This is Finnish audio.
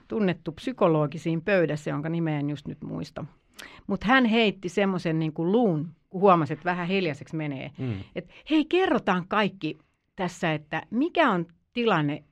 tunnettu psykologisiin pöydässä, jonka nimeä en just nyt muista. Mutta hän heitti semmoisen niinku luun, kun huomasi, että vähän hiljaiseksi menee. Mm. Et hei, kerrotaan kaikki tässä, että mikä on tilanne